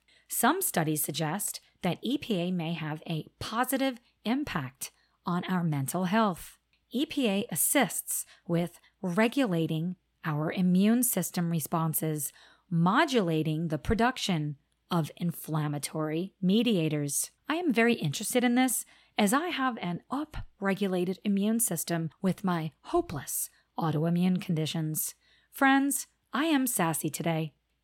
Some studies suggest that EPA may have a positive impact on our mental health. EPA assists with regulating our immune system responses modulating the production of inflammatory mediators. I am very interested in this as I have an upregulated immune system with my hopeless autoimmune conditions. Friends, I am sassy today.